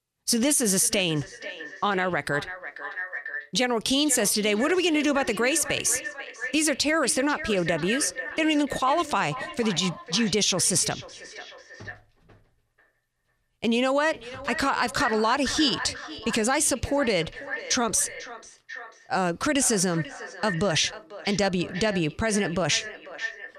So, this is a stain on our record. General Keene says today, What are we going to do about the gray space? These are terrorists. They're not POWs. They don't even qualify for the judicial system. And you know what? I've caught a lot of heat because I supported Trump's uh, criticism of Bush and W W President Bush